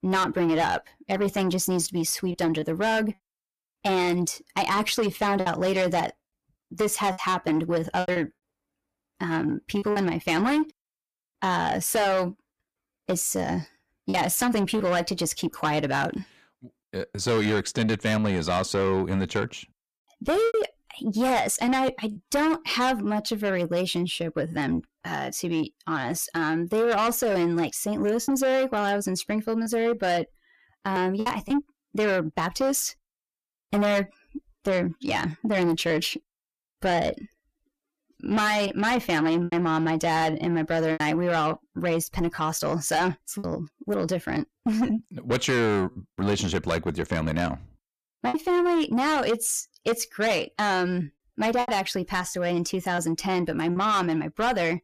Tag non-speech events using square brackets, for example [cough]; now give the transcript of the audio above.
Not bring it up. Everything just needs to be swept under the rug. And I actually found out later that this has happened with other um, people in my family. Uh, so it's, uh, yeah, it's something people like to just keep quiet about. So your extended family is also in the church? They, yes. And I, I don't have much of a relationship with them. Uh, to be honest, um, they were also in like St. Louis, Missouri, while I was in Springfield, Missouri. But um, yeah, I think they were Baptists, and they're they're yeah they're in the church. But my my family, my mom, my dad, and my brother and I, we were all raised Pentecostal, so it's a little little different. [laughs] What's your relationship like with your family now? My family now it's it's great. Um, my dad actually passed away in 2010, but my mom and my brother.